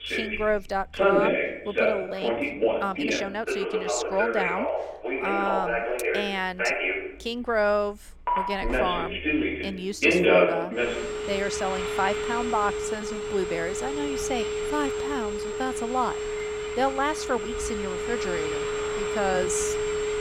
kinggrove.com we'll put a link um, in the show notes so you can just scroll down um and King Grove organic farm in Eustis, Florida. They are selling five pound boxes of blueberries. I know you say five pounds, well, that's a lot. They'll last for weeks in your refrigerator because